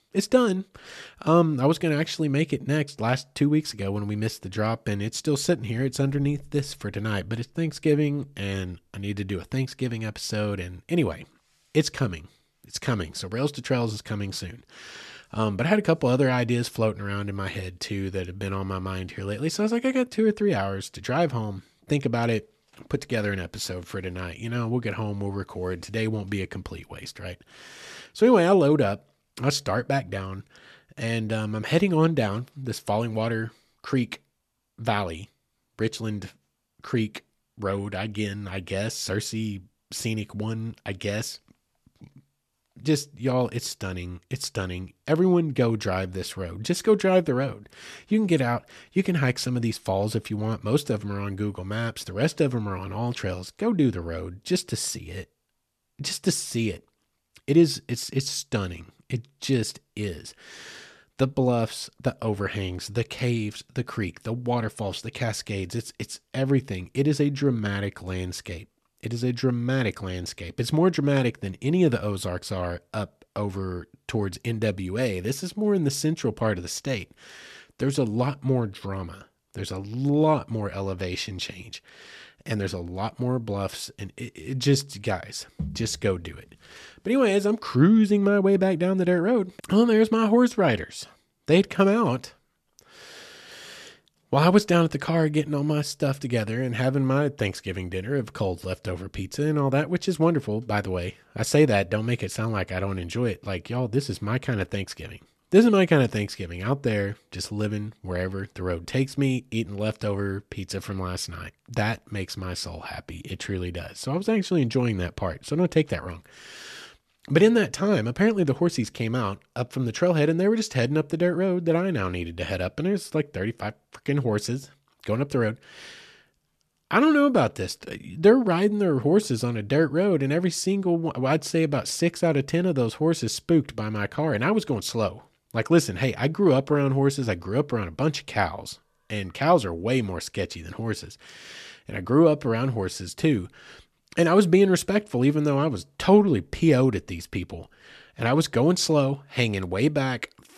It's done. Um, I was going to actually make it next, last two weeks ago, when we missed the drop, and it's still sitting here. It's underneath this for tonight, but it's Thanksgiving, and I need to do a Thanksgiving episode. And anyway, it's coming. It's coming. So, Rails to Trails is coming soon. Um, but I had a couple other ideas floating around in my head, too, that have been on my mind here lately. So, I was like, I got two or three hours to drive home, think about it, put together an episode for tonight. You know, we'll get home, we'll record. Today won't be a complete waste, right? So, anyway, I load up. I'll start back down and um, I'm heading on down this Falling Water Creek Valley, Richland Creek Road again, I guess. Cersei Scenic One, I guess. Just, y'all, it's stunning. It's stunning. Everyone go drive this road. Just go drive the road. You can get out, you can hike some of these falls if you want. Most of them are on Google Maps, the rest of them are on all trails. Go do the road just to see it. Just to see it. It is, it's, it's stunning it just is the bluffs the overhangs the caves the creek the waterfalls the cascades it's it's everything it is a dramatic landscape it is a dramatic landscape it's more dramatic than any of the ozarks are up over towards nwa this is more in the central part of the state there's a lot more drama there's a lot more elevation change and there's a lot more bluffs. And it, it just guys, just go do it. But anyways, I'm cruising my way back down the dirt road. Oh, well, there's my horse riders. They'd come out while well, I was down at the car getting all my stuff together and having my Thanksgiving dinner of cold leftover pizza and all that, which is wonderful, by the way. I say that, don't make it sound like I don't enjoy it. Like, y'all, this is my kind of Thanksgiving. This is my kind of Thanksgiving out there, just living wherever the road takes me, eating leftover pizza from last night. That makes my soul happy. It truly does. So I was actually enjoying that part. So don't take that wrong. But in that time, apparently the horsies came out up from the trailhead and they were just heading up the dirt road that I now needed to head up. And there's like 35 freaking horses going up the road. I don't know about this. They're riding their horses on a dirt road, and every single one, well, I'd say about six out of 10 of those horses spooked by my car, and I was going slow. Like, listen, hey, I grew up around horses. I grew up around a bunch of cows, and cows are way more sketchy than horses. And I grew up around horses too. And I was being respectful, even though I was totally PO'd at these people. And I was going slow, hanging way back,